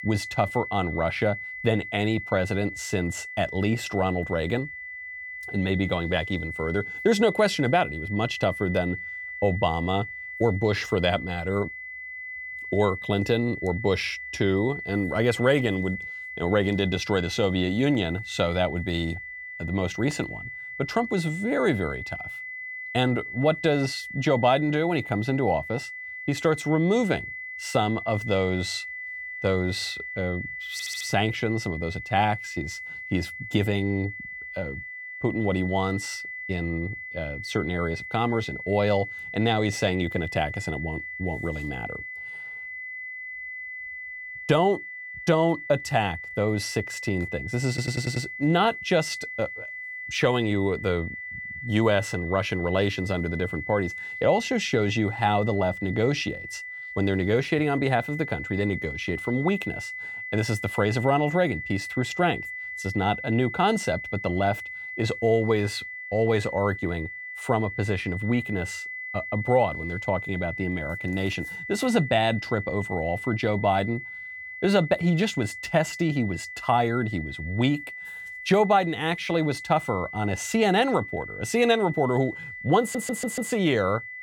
was tougher on Russia than any president since at least Ronald Reagan. And maybe going back even further. There's no question about it. He was much tougher than Obama or Bush for that matter, or Clinton or Bush too. And I guess Reagan would, you know, Reagan did destroy the Soviet Union, so that would be the most recent one. But Trump was very, very tough. And what does Joe Biden do when he comes into office? He starts removing some of those those, uh, sanctions, some of those attacks. He's, he's giving. Uh, Putin, what he wants in uh, certain areas of commerce and oil, and now he's saying you can attack us and it won't, won't really matter. Don't, don't attack those 16 things. This is not just uh, showing you the US and Russian relations under the different parties, it also shows you how the left negotiates. When they're negotiating on behalf of the country, they negotiate from weakness, and this is the phrase of Ronald Reagan: "Peace through strength." This is not a new concept, but the left is always, always arguing from a position of weakness uh, abroad when they're talking about the American nation. This was a bad trip overall for Joe Biden. It was a ba- he just was testy, he was tired, he was weak. Joe Biden actually was tougher on a CNN reporter, a CNN reporter who once a year,